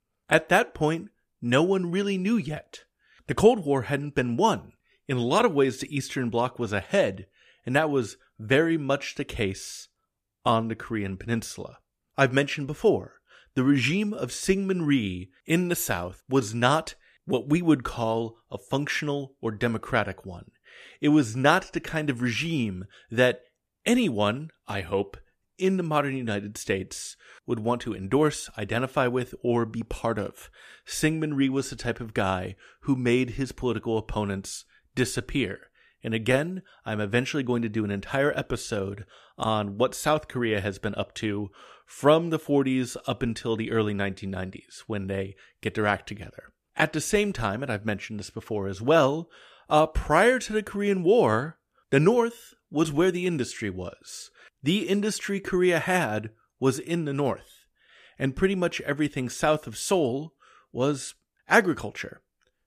At that point, no one really knew yet. The Cold War hadn't been won. In a lot of ways, the Eastern Bloc was ahead, and that was very much the case on the Korean Peninsula. I've mentioned before the regime of singman rhee in the south was not what we would call a functional or democratic one it was not the kind of regime that anyone i hope in the modern united states would want to endorse identify with or be part of singman rhee was the type of guy who made his political opponents disappear and again i'm eventually going to do an entire episode on what south korea has been up to from the 40s up until the early 1990s, when they get their act together. At the same time, and I've mentioned this before as well, uh, prior to the Korean War, the North was where the industry was. The industry Korea had was in the North, and pretty much everything south of Seoul was agriculture.